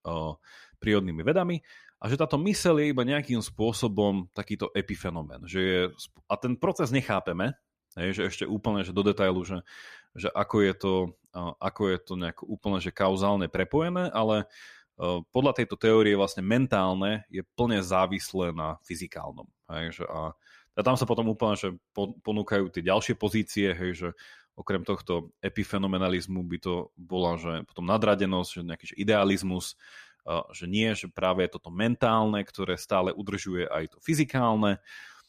prírodnými vedami, a že táto mysel je iba nejakým spôsobom takýto epifenomen. a ten proces nechápeme, je, že ešte úplne že do detailu, že, že ako je to, ako je to úplne že kauzálne prepojené, ale podľa tejto teórie vlastne mentálne je plne závislé na fyzikálnom. Hej, že a, a tam sa potom úplne že po, ponúkajú tie ďalšie pozície, hej, že okrem tohto epifenomenalizmu by to bola že potom nadradenosť, že nejaký že idealizmus, a, že nie, že práve je toto mentálne, ktoré stále udržuje aj to fyzikálne.